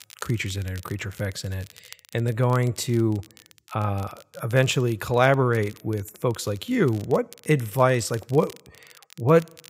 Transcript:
creatures in it and creature effects in it and they're going to uh, eventually collaborate with folks like you what advice like what what